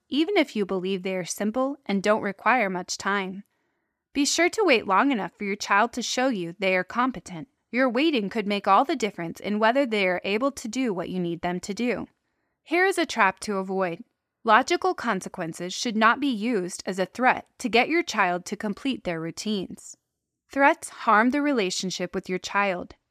even if you believe they are simple and don't require much time. Be sure to wait long enough for your child to show you they are competent. Your waiting could make all the difference in whether they are able to do what you need them to do. Here is a trap to avoid. Logical consequences should not be used as a threat to get your child to complete their routines. Threats harm the relationship with your child